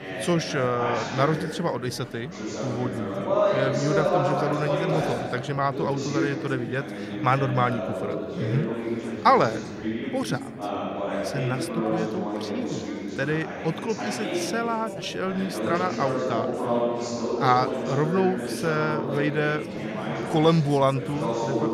Což na rozdíl třeba od Isety původní výhoda v tom, že vzadu není ten motor, takže má to auto tady, to jde vidět. Má normální kufr. Mm-hmm. Ale pořád se nastupuje tou přídí. Tedy odklopí se celá čelní strana auta a rovnou se vejde kolem volantu de